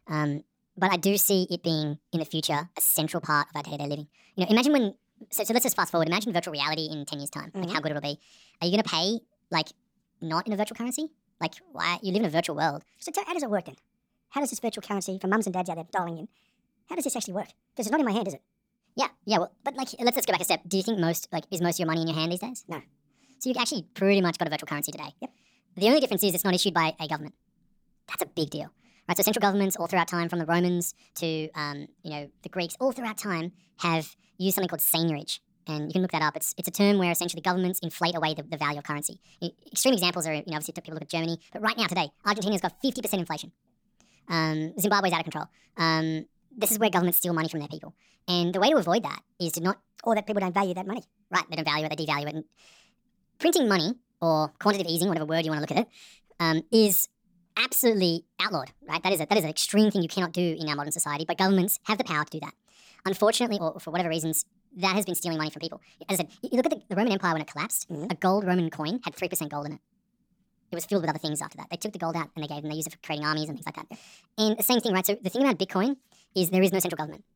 Um, but I do see it being in the future a central part of our day-to-day living. You know, imagine when. So so let's just fast forward. Imagine virtual reality in ten years' time. Mm-hmm. Like how good it will be. Are you going to pay like? not in a virtual currency like why you live in a virtual world so tell, how does it work then how does this virtual currency for mums and dads out there dialing in how does this actually work because it's not in my hand is it yeah yeah well but like let's let's go back a step do you think most like is most of your money in your hand these days no so you actually pretty much got a virtual currency today yep the only difference is it's not issued by a government that's a big deal Right, so central governments all throughout time from the Romans to um, you know, the Greeks, all throughout time have used something called seigniorage. And you can look that up. It's, it's a term where essentially governments inflate away the, the value of currency. Extreme examples are, you know, obviously people look at Germany. But right now, today, Argentina has got 50% inflation. Um, Zimbabwe is out of control. Um, this is where governments steal money from their people and the way to avoid that is to not or that people don't value that money right they don't value it they devalue it and printing money or quantitative easing whatever word you want to look at it um, is absolutely outlawed right that is a that is an extreme thing you cannot do in our modern society but governments have the power to do that unfortunately or for whatever reasons that has been stealing money from people. As I said, you look at the, the Roman Empire when it collapsed, mm-hmm. a gold Roman coin had 3% gold in it. It was fueled with other things after that. They took the gold out and they gave them, they used it for creating armies and things like that. Yeah. And the same thing, right? So the thing about Bitcoin is there is no central government.